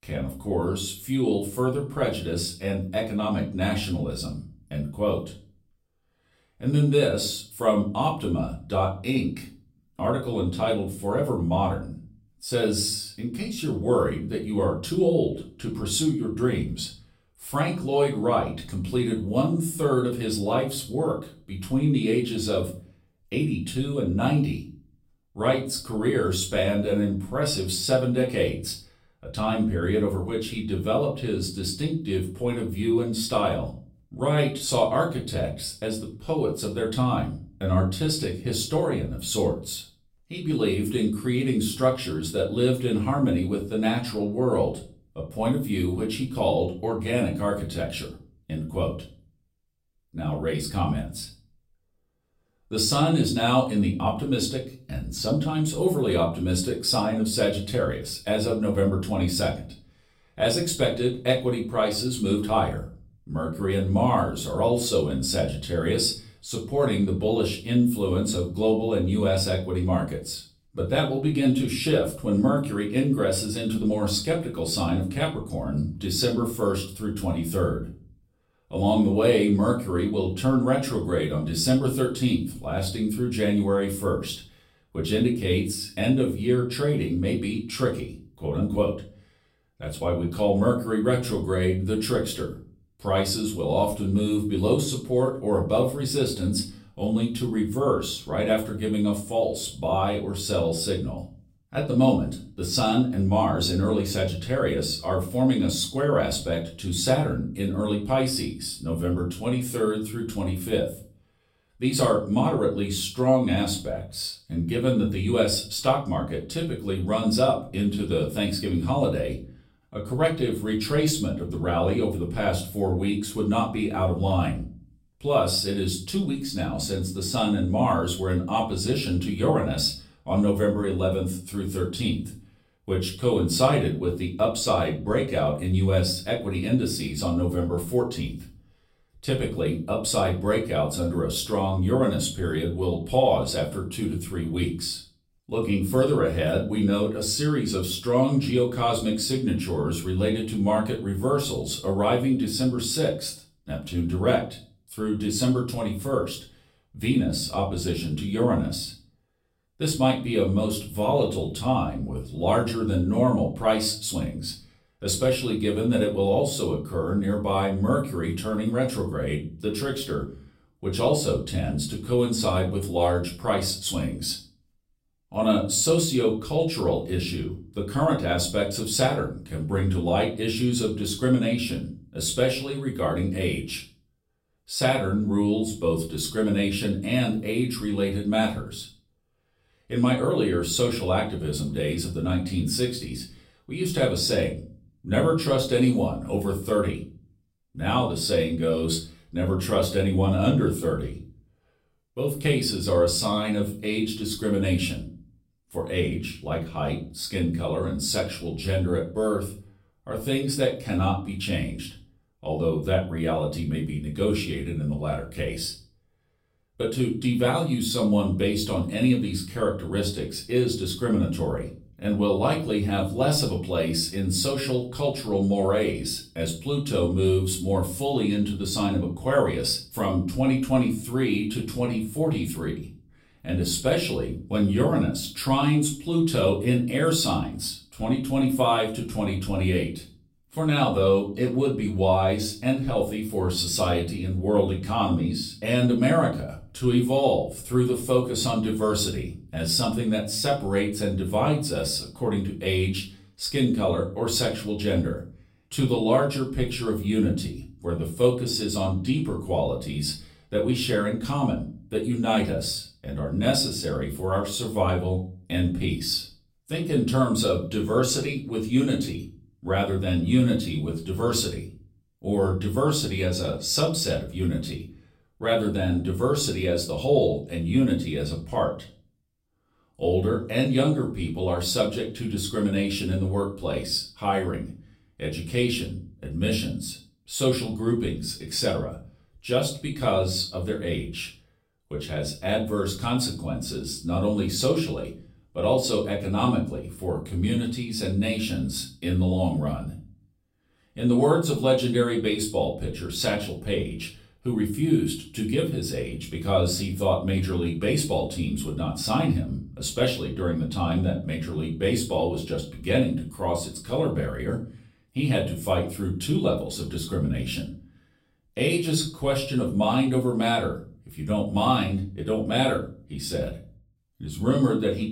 can, of course, fuel further prejudice and economic nationalism end quote. And then this from Optima. Article entitled Forever Modern Says, in case you're worried that you are too old to pursue your dreams, Frank Lloyd Wright completed one third of his life's work between the ages of 82 and 90. Wright's career spanned an impressive seven decades, a time period over which he developed his distinctive point of view and style. Wright saw architects as the poets of their time, an artistic historian of sorts he believed in creating structures that lived in harmony with the natural world a point of view which he called organic architecture. End quote. now ray's comments the sun is now in the optimistic and sometimes overly optimistic sign of sagittarius as of november twenty second as expected equity prices moved higher. Mercury and Mars are also in Sagittarius, supporting the bullish influence of global and US equity markets. But that will begin to shift when Mercury ingresses into the more skeptical sign of Capricorn, December 1st through 23rd. Along the way, Mercury will turn retrograde on December 13th, lasting through January 1st, which indicates end-of-year trading may be tricky, "quote unquote. That's why we call Mercury retrograde the trickster. Prices will often move below support or above resistance, only to reverse right after giving a false buy or sell signal. At the moment, the Sun and Mars in early Sagittarius are forming a square aspect to Saturn in early Pisces, November 23rd through 25th. These are moderately strong aspects, and given that the U.S. stock market typically runs up into the Thanksgiving holiday, a corrective retracement of the rally over the past four weeks would not be out of line. Plus, it is two weeks now since the Sun and Mars were in opposition to Uranus on November 11th through 13th, which coincided with the upside breakout in U.S. equity indices on November 14th. Typically, upside breakouts under a strong Uranus period will pause after two to three weeks. Looking further ahead, we note a series of strong geocosmic signatures related to market reversals arriving December 6th, Neptune direct, through December 21st, Venus opposition to Uranus. This might be a most volatile time with larger than normal price swings, especially given that it will also occur nearby Mercury turning retrograde, the trickster, which also tends to coincide with large price swings. On a socio-cultural issue, the current aspects of Saturn can bring to light issues of discrimination, especially regarding age. Saturn rules both discrimination and age-related matters. In my earlier social activism days of the 1960s, we used to have a saying, Never trust anyone over 30. Now the saying goes, Never trust anyone under 30. Both cases are a sign of age discrimination. For age, like height, skin color, and sexual gender at birth, are things that cannot be changed, although that reality may be negotiated in the latter case. But to devalue someone based on any of these characteristics is discriminatory, and will likely have less of a place in social cultural mores as Pluto moves more fully into the sign of Aquarius from 2023 to 2043. And especially when Uranus trines Pluto in air signs 2025 to 2028. For now, though, it would be wise and healthy for society and world economies and America to evolve through the focus on diversity as something that separates and divides us according to age, skin color, or sexual gender, to the larger picture of unity, where the focus is on deeper qualities that we share in common that unite us and are necessary for our survival and peace think in terms of diversity with unity rather than unity with diversity or diversity as a subset of unity rather than diversity as the whole and unity as a part older and younger people are subject to discrimination in the workplace hiring education admissions social groupings etc just because of their age which has adverse consequences not only socially but also economically for communities and nations in the long run. In the words of legendary baseball pitcher Satchel Paige, who refused to give his age because he thought major league baseball teams would not sign him, especially during the time that major league baseball was just beginning to cross its color barrier, he had to fight through two levels of discrimination. Age is a question of mind over matter if you don't mind it don't matter he said it is rumored that he